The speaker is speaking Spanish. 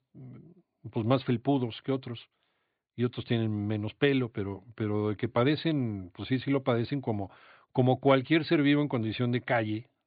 pues más felpudos que otros. Y otros tienen menos pelo, pero, pero que padecen, pues sí, sí lo padecen como, como cualquier ser vivo en condición de calle.